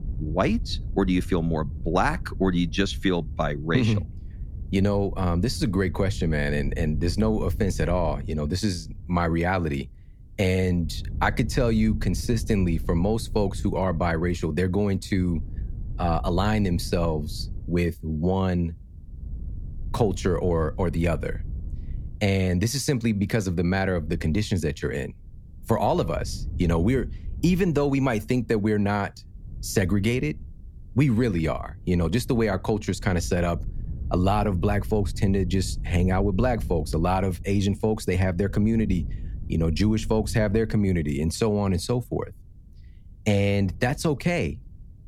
white, or do you feel more black, or do you just feel biracial? Mm-hmm. You know, um, this is a great question, man, and and there's no offense at all. You know, this is my reality, and I could tell you consistently for most folks who are biracial, they're going to. Uh, align themselves with one culture or or the other, and this is simply because of the matter of the conditions that you're in for all of us you know we're even though we might think that we're not segregated, we really are you know just the way our culture is kind of set up. a lot of black folks tend to just hang out with black folks, a lot of Asian folks they have their community, you know Jewish folks have their community, and so on and so forth, and that's okay